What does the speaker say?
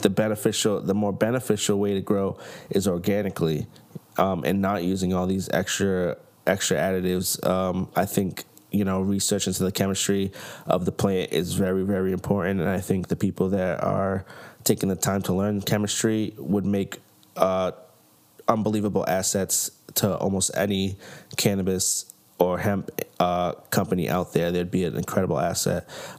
the beneficial the more beneficial way to grow is organically um, and not using all these extra extra additives um, i think you know research into the chemistry of the plant is very very important and i think the people that are taking the time to learn chemistry would make uh, unbelievable assets to almost any cannabis or hemp uh, company out there they'd be an incredible asset